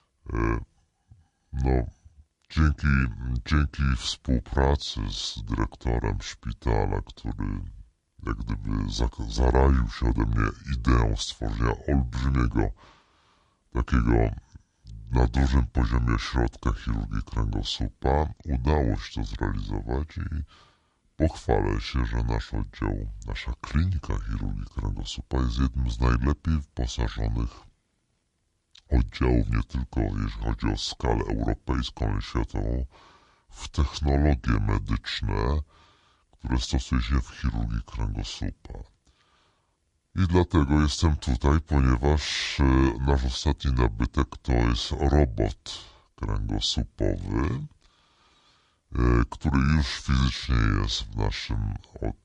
no, dzięki, dzięki współpracy z dyrektorem szpitala, który jak gdyby za- zaraził się ode mnie ideą stworzenia olbrzymiego, takiego na dużym poziomie ośrodka chirurgii kręgosłupa, udało się to zrealizować i pochwalę się, że nasz oddział, nasza klinika chirurgii kręgosłupa jest jednym z najlepiej wyposażonych oddziałów nie tylko, jeśli chodzi o skalę europejską, ale światową, w technologie medyczne. Które stosuje się w chirurgii kręgosupa. I dlatego jestem tutaj, ponieważ nasz ostatni nabytek to jest robot kręgosupowy, który już fizycznie jest w naszym